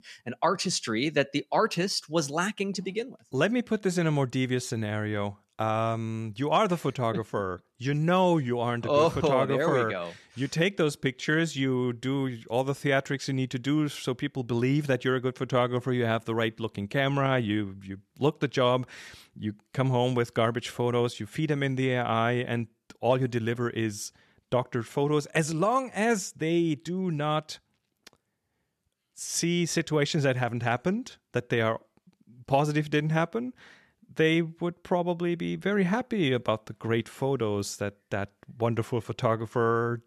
an artistry that the artist was lacking to begin with let me put this in a more devious scenario um, you are the photographer. you know you aren't a good oh, photographer. There we go. You take those pictures, you do all the theatrics you need to do so people believe that you're a good photographer. You have the right looking camera, you, you look the job, you come home with garbage photos, you feed them in the AI, and all you deliver is doctored photos as long as they do not see situations that haven't happened, that they are positive didn't happen. They would probably be very happy about the great photos that that wonderful photographer